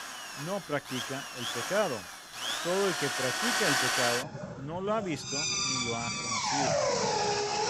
no practica el pecado. Todo el que practica el pecado no lo ha visto ni lo ha conocido.